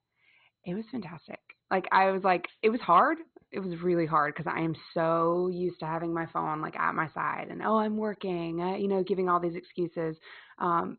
it was fantastic. Like, I was like, it was hard. It was really hard because I am so used to having my phone like at my side and, oh, I'm working, you know, giving all these excuses. Um,